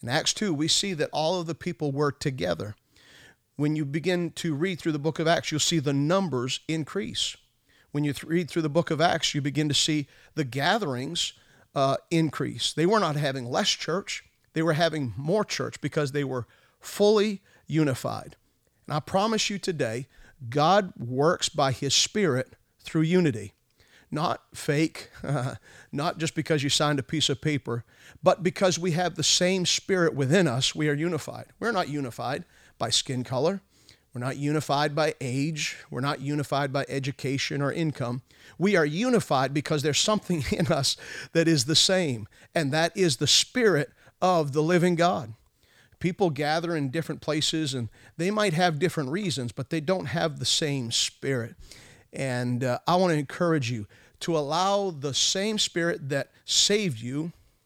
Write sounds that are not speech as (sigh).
Acts 2, we see that all of the people were together. When you begin to read through the book of Acts, you'll see the numbers increase. When you read through the book of Acts, you begin to see the gatherings uh, increase. They were not having less church. They were having more church because they were. Fully unified. And I promise you today, God works by His Spirit through unity. Not fake, (laughs) not just because you signed a piece of paper, but because we have the same Spirit within us, we are unified. We're not unified by skin color, we're not unified by age, we're not unified by education or income. We are unified because there's something in us that is the same, and that is the Spirit of the Living God. People gather in different places and they might have different reasons, but they don't have the same spirit. And uh, I want to encourage you to allow the same spirit that saved you,